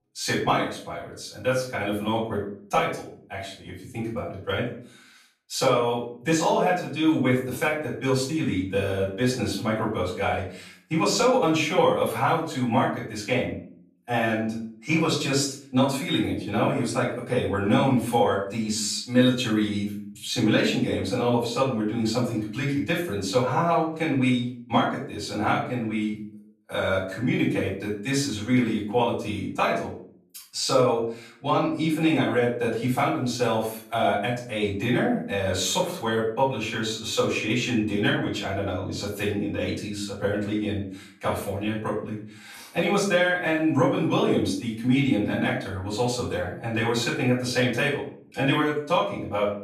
Sid Meier's Pirates, and that's kind of an awkward title, actually, if you think about it, right? So, this all had to do with the fact that Bill Steely, the business micropost guy, he was so unsure of how to market this game, and he was just not feeling it. You know, he was like, "Okay, we're known for these military simulation games, and all of a sudden, we're doing something completely different. So, how can we market this, and how can we?" Uh, communicate that this is really a quality title. So one evening, I read that he found himself uh, at a dinner, a Software Publishers Association dinner, which I don't know is a thing in the 80s, apparently, in California, probably. And he was there, and Robin Williams, the comedian and actor, was also there. And they were sitting at the same table and they were talking about